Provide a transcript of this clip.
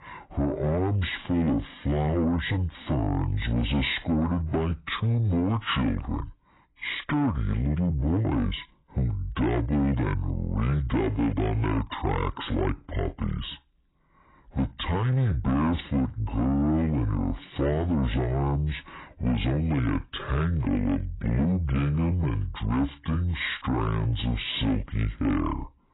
her arms full of flowers and ferns, was escorted by two more children, sturdy little boys, who doubled and redoubled on their tracks like puppies. The tiny barefoot girl in her father's arms was only a tangle of blue gingham and drifting strands of silky hair.